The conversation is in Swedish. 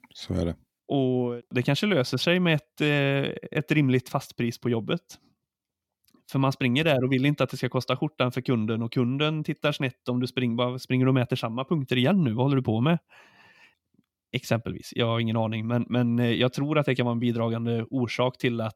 Så är det. Och det kanske löser sig med ett, eh, ett rimligt fast pris på jobbet. För man springer där och vill inte att det ska kosta skjortan för kunden och kunden tittar snett om du spring, springer och mäter samma punkter igen nu, vad håller du på med? Exempelvis. Jag har ingen aning, men, men jag tror att det kan vara en bidragande orsak till